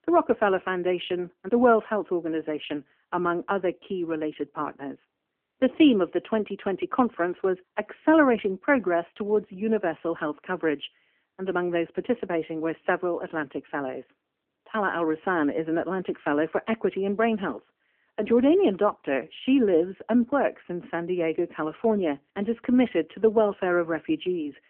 the Rockefeller Foundation, and the World Health Organization, among other key related partners. The theme of the 2020 conference was Accelerating Progress Towards Universal Health Coverage, and among those participating were several Atlantic fellows. Tala Al-Rusan is an Atlantic fellow for equity in brain health. A Jordanian doctor, she lives and works in San Diego, California, and is committed to the welfare of refugees,